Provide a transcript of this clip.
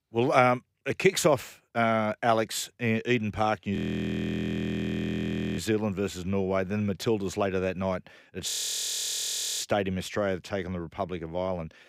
Well, um, it kicks off uh, alex in eden park new zealand versus norway then matilda's later that night at stadium australia to take on the republic of ireland